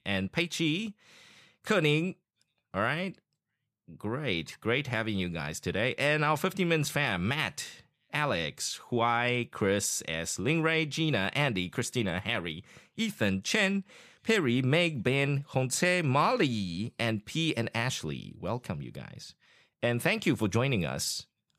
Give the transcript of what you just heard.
and Pei Chi, Kuning. All right, great, great having you guys today, and our 15 Minutes Fam: Matt, Alex, Huai, Chris, S, Ling Ray, Gina, Andy, Christina, Harry, Ethan, Chen. Perry, Meg, Ben, Hunter, Molly, and P and Ashley, welcome you guys, and thank you for joining us